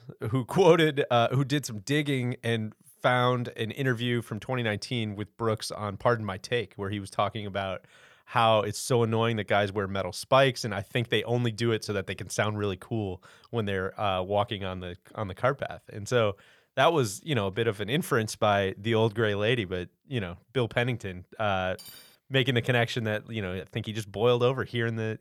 who quoted uh, who did some digging and found an interview from twenty nineteen with Brooks on Pardon My Take, where he was talking about. How it's so annoying that guys wear metal spikes, and I think they only do it so that they can sound really cool when they're uh, walking on the on the car path. And so that was, you know, a bit of an inference by the old gray lady, but you know, Bill Pennington uh, making the connection that you know I think he just boiled over here in